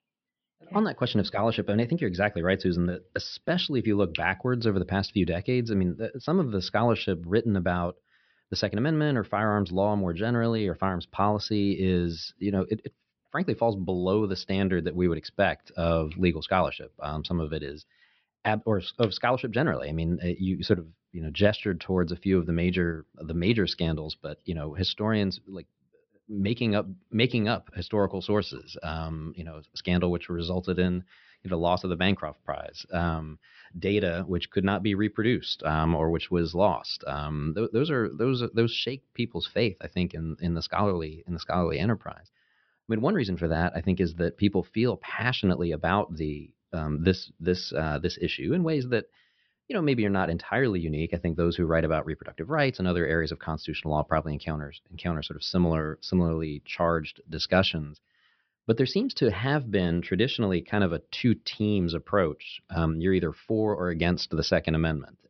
on that question of scholarship I and mean, I think you're exactly right Susan that especially if you look backwards over the past few decades I mean the, some of the scholarship written about the second amendment or firearms law more generally or firearms policy is you know it, it frankly falls below the standard that we would expect of legal scholarship um, some of it is ab- or of scholarship generally I mean you sort of you know gestured towards a few of the major the major scandals but you know historians like Making up, making up historical sources, um, you know, scandal which resulted in the you know, loss of the Bancroft Prize, um, data which could not be reproduced um, or which was lost. Um, th- those are those are, those shake people's faith. I think in in the scholarly in the scholarly enterprise. I mean, one reason for that, I think, is that people feel passionately about the um, this this uh, this issue in ways that. You know, maybe you're not entirely unique. I think those who write about reproductive rights and other areas of constitutional law probably encounters encounter sort of similar similarly charged discussions. But there seems to have been traditionally kind of a two teams approach. Um, you're either for or against the Second Amendment.